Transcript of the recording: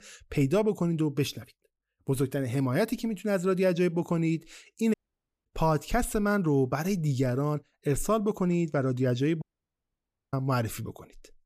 پیدا بکنید و بشنوید. بزرگترین حمایتی که میتونید از رادیو بکنید اینه که پادکست من رو برای دیگران ارسال بکنید و رادیو رو هم معرفی بکنید